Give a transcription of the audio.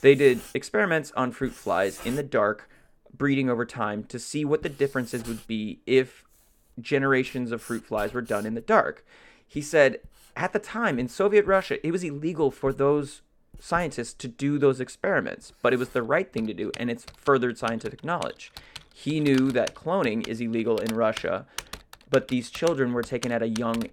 They did experiments on fruit flies in the dark, breeding over time to see what the differences would be if generations of fruit flies were done in the dark. He said, at the time in Soviet Russia it was illegal for those scientists to do those experiments but it was the right thing to do and it's furthered scientific knowledge. He knew that cloning is illegal in Russia but these children were taken at a young